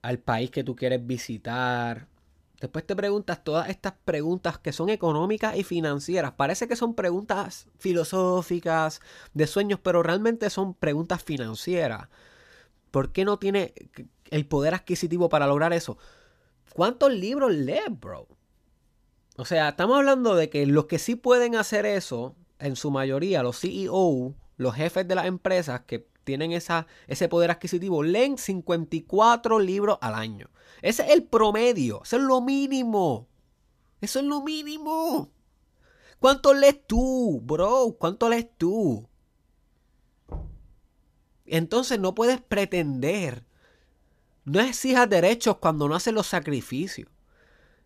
al país que tú quieres visitar? Después te preguntas todas estas preguntas que son económicas y financieras. Parece que son preguntas filosóficas de sueños, pero realmente son preguntas financieras. ¿Por qué no tiene el poder adquisitivo para lograr eso? ¿Cuántos libros lee, bro? O sea, estamos hablando de que los que sí pueden hacer eso, en su mayoría, los CEO, los jefes de las empresas que... Tienen esa, ese poder adquisitivo. Len 54 libros al año. Ese es el promedio. Eso es lo mínimo. Eso es lo mínimo. ¿Cuánto lees tú, bro? ¿Cuánto lees tú? Entonces no puedes pretender. No exijas derechos cuando no haces los sacrificios.